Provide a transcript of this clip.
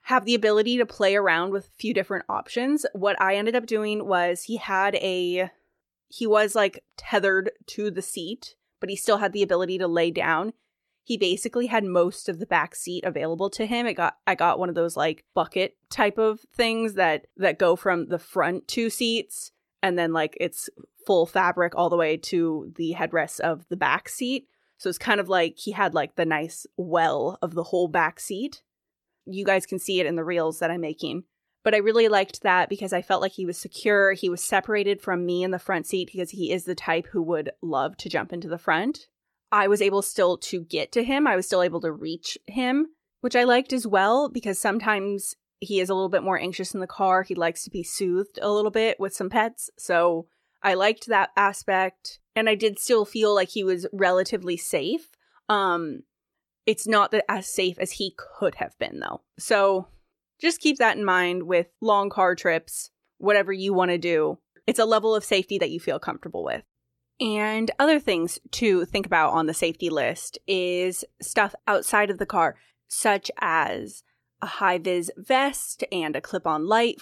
Have the ability to play around with a few different options. What I ended up doing was he had a, he was like tethered to the seat, but he still had the ability to lay down. He basically had most of the back seat available to him. It got I got one of those like bucket type of things that that go from the front two seats and then like it's full fabric all the way to the headrests of the back seat so it's kind of like he had like the nice well of the whole back seat you guys can see it in the reels that i'm making but i really liked that because i felt like he was secure he was separated from me in the front seat because he is the type who would love to jump into the front i was able still to get to him i was still able to reach him which i liked as well because sometimes he is a little bit more anxious in the car he likes to be soothed a little bit with some pets so i liked that aspect and i did still feel like he was relatively safe um it's not that as safe as he could have been though so just keep that in mind with long car trips whatever you want to do it's a level of safety that you feel comfortable with and other things to think about on the safety list is stuff outside of the car such as a high vis vest and a clip on light